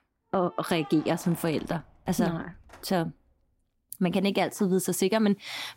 at reagere som forælder. Altså, Nej. Så man kan ikke altid vide sig sikker, men,